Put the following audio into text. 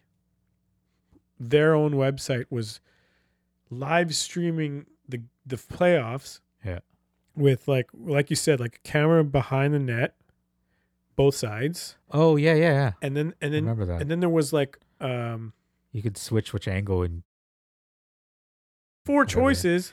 their own website was live streaming the the playoffs yeah with like like you said like a camera behind the net both sides oh yeah yeah, yeah. and then and then Remember that. and then there was like um you could switch which angle and four choices